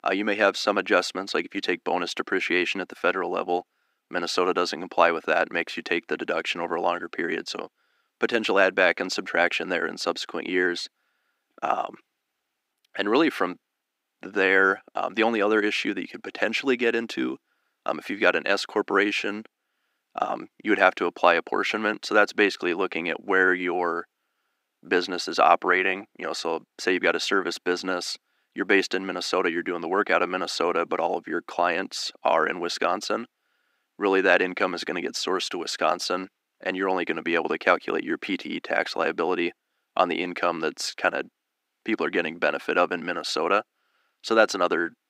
uh, you may have some adjustments like if you take bonus depreciation at the federal level minnesota doesn't comply with that it makes you take the deduction over a longer period so potential add back and subtraction there in subsequent years um, and really from there um, the only other issue that you could potentially get into um, if you've got an s corporation um, you would have to apply apportionment so that's basically looking at where your business is operating you know so say you've got a service business you're based in minnesota you're doing the work out of minnesota but all of your clients are in wisconsin really that income is going to get sourced to wisconsin and you're only going to be able to calculate your pte tax liability on the income that's kind of people are getting benefit of in minnesota so that's another